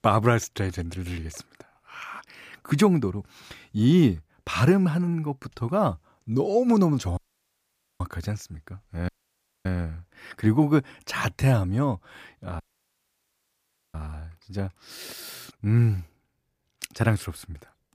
바브라 스트레젠드를 들겠습니다. 그 정도로 이 발음하는 것부터가 너무 너무 정확하지 않습니까? 예. 그리고 그자퇴하며아 진짜 음 자랑스럽습니다.